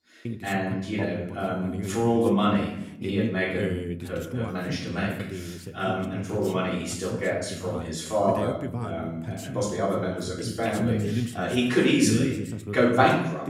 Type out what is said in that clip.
And, you know, um, for all the money he and Meghan have, have managed to make um, and for all the money he still gets from his father um, and possibly other members of his family, uh, he could easily... Go